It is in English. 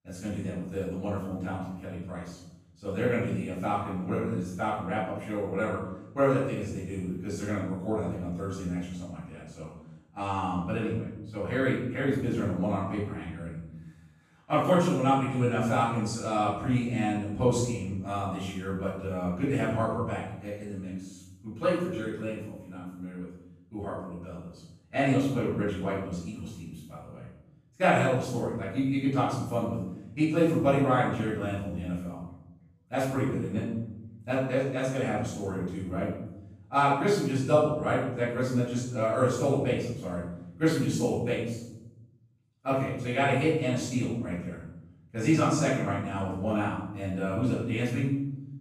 That's going to do that with the, the wonderful and talented Kelly price. So they're going to do the uh, Falcon, whatever that is, the Falcon wrap up show or whatever, whatever that thing is they do, because they're going to record it, I think on Thursday nights or something like that. So, um, but anyway, so Harry, Harry's busier than a one arm paper hanger and, Unfortunately, we'll not be doing a Falcons uh, pre and post game uh, this year. But uh, good to have Harper back in the mix. Who played for Jerry Glanville? If you're not familiar with who Harper Labelle is, and he also played with Reggie White and those Eagles teams, by the way, he's got a hell of a story. Like you, you could talk some fun with. He played for Buddy Ryan and Jerry Glanville in the NFL. That's pretty good, isn't it? That, that's, that's going to have a story or two, right? Uh, Grissom just doubled, right? Is that Grissom that just uh, or stole a base? I'm sorry, Grissom just stole a base okay so you got a hit and a steal right there because he's on second right now with one out and uh, who's up dansby